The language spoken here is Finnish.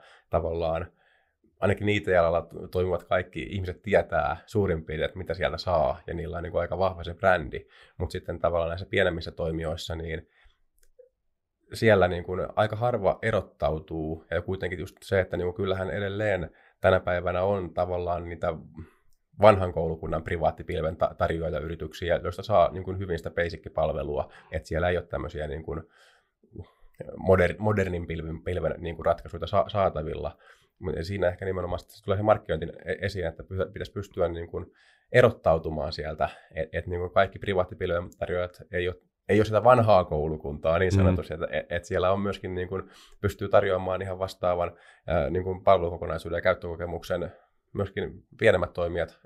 tavallaan ainakin niitä alalla toimivat kaikki ihmiset tietää suurin piirtein, että mitä siellä saa, ja niillä on niin kuin aika vahva se brändi. Mutta sitten tavallaan näissä pienemmissä toimijoissa, niin siellä niin kuin aika harva erottautuu, ja kuitenkin just se, että niin kuin kyllähän edelleen tänä päivänä on tavallaan niitä vanhan koulukunnan privaattipilven tarjoajia yrityksiä, joista saa niin kuin hyvin sitä basic-palvelua, että siellä ei ole tämmöisiä niin kuin moder- modernin pilven, niin kuin ratkaisuja saatavilla, siinä ehkä nimenomaan tulee se esiin, että pitäisi pystyä niin kun erottautumaan sieltä, että et niin kaikki privaattipilvien tarjoajat ei ole ei sitä vanhaa koulukuntaa niin mm-hmm. että et siellä on myöskin niin kun pystyy tarjoamaan ihan vastaavan ää, niin kun palvelukokonaisuuden ja käyttökokemuksen myöskin pienemmät toimijat,